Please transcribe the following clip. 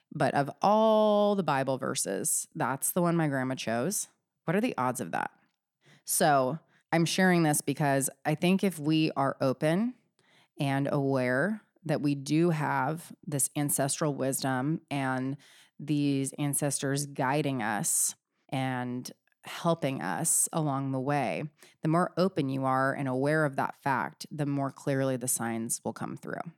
But of all the Bible verses, that's the one my grandma chose. What are the odds of that? So I'm sharing this because I think if we are open and aware that we do have this ancestral wisdom and these ancestors guiding us and Helping us along the way, the more open you are and aware of that fact, the more clearly the signs will come through.